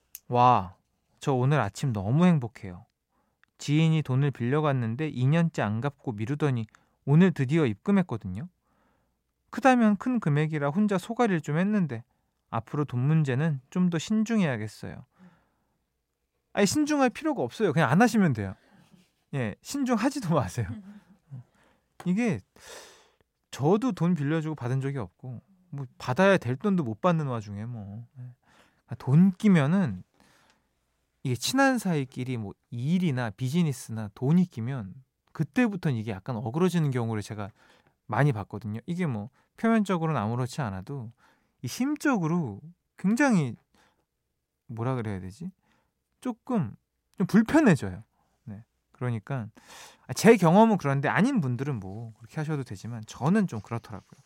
와, 저 오늘 아침 너무 행복해요. 지인이 돈을 빌려갔는데 2년째 안 갚고 미루더니 오늘 드디어 입금했거든요. 크다면 큰 금액이라 혼자 소가를 좀 했는데. 앞으로 돈 문제는 좀더 신중해야겠어요. 아니, 신중할 필요가 없어요. 그냥 안 하시면 돼요. 예, 신중하지도 마세요. 이게, 저도 돈 빌려주고 받은 적이 없고, 뭐, 받아야 될 돈도 못 받는 와중에 뭐. 돈 끼면은, 이게 친한 사이끼리 뭐, 일이나 비즈니스나 돈이 끼면, 그때부터는 이게 약간 어그러지는 경우를 제가 많이 봤거든요 이게 뭐, 표면적으로는 아무렇지 않아도, 이 힘적으로 굉장히 뭐라 그래야 되지? 조금 좀 불편해져요. 네. 그러니까, 제 경험은 그런데 아닌 분들은 뭐 그렇게 하셔도 되지만 저는 좀 그렇더라고요.